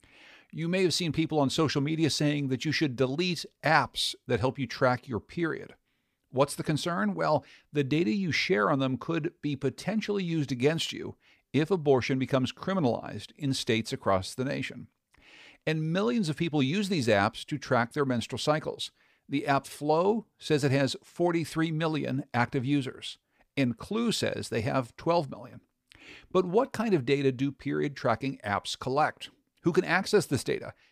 You may have seen people on social media saying that you should delete apps that help you track your period. What's the concern? Well, the data you share on them could be potentially used against you if abortion becomes criminalized in states across the nation. And millions of people use these apps to track their menstrual cycles. The app Flow says it has 43 million active users, and Clue says they have 12 million. But what kind of data do period tracking apps collect? Who can access this data?